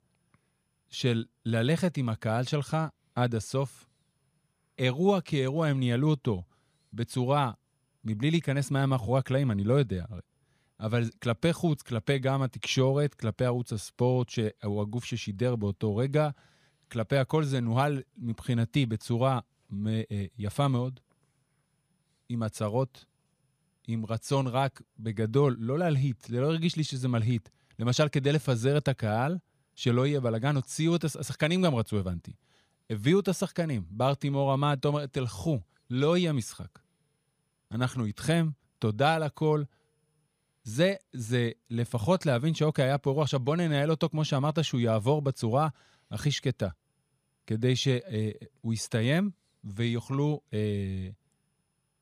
של ללכת עם הקהל שלך עד הסוף. אירוע כאירוע, הם ניהלו אותו בצורה, מבלי להיכנס מהם מאחורי הקלעים, אני לא יודע, אבל כלפי חוץ, כלפי גם התקשורת, כלפי ערוץ הספורט, שהוא הגוף ששידר באותו רגע, כלפי הכל זה נוהל מבחינתי בצורה מ- יפה מאוד, עם הצהרות, עם רצון רק, בגדול, לא להלהיט, זה לא הרגיש לי שזה מלהיט. למשל, כדי לפזר את הקהל, שלא יהיה בלאגן, הוציאו את השחקנים, השחקנים, גם רצו, הבנתי. הביאו את השחקנים, בר תימור עמד, תלכו, לא יהיה משחק. אנחנו איתכם, תודה על הכל. זה זה לפחות להבין שאוקיי, היה פה רוח, עכשיו בוא ננהל אותו, כמו שאמרת, שהוא יעבור בצורה הכי שקטה. כדי שהוא אה, יסתיים ויוכלו אה,